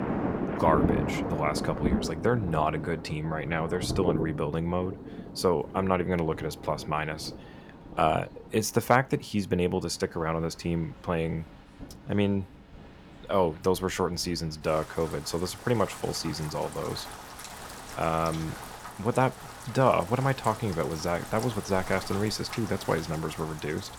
garbage the last couple of years. Like they're not a good team right now. They're still in rebuilding mode. So I'm not even going to look at his plus minus. Uh it's the fact that he's been able to stick around on this team playing I mean, oh, those were shortened seasons, duh, COVID. So those are pretty much full seasons, all those. Um what that duh, what am I talking about with Zach? That was with Zach Aston Reese's too. That's why his numbers were reduced.